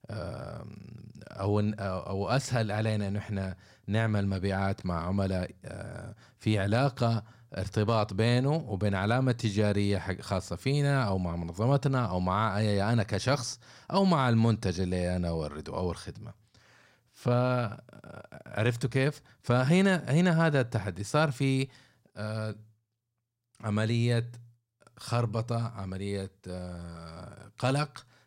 او او اسهل علينا انه احنا نعمل مبيعات مع عملاء في علاقه ارتباط بينه وبين علامة تجارية خاصة فينا أو مع منظمتنا أو مع أي أنا كشخص أو مع المنتج اللي أنا أورده أو الخدمة فعرفتوا كيف فهنا هنا هذا التحدي صار في آ... عملية خربطة عملية آ... قلق